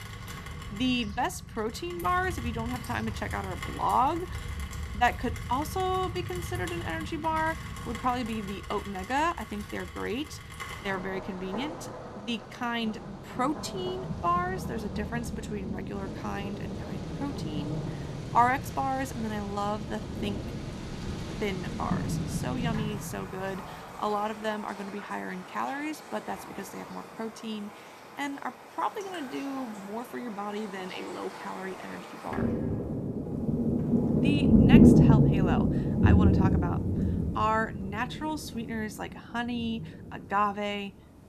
The best protein bars, if you don't have time to check out our blog, that could also be considered an energy bar, would probably be the Oatmega. I think they're great, they're very convenient. The Kind Protein bars, there's a difference between regular Kind and Kind Protein. RX bars, and then I love the Think. Thin bars. So yummy, so good. A lot of them are going to be higher in calories, but that's because they have more protein and are probably going to do more for your body than a low calorie energy bar. The next health halo I want to talk about are natural sweeteners like honey, agave,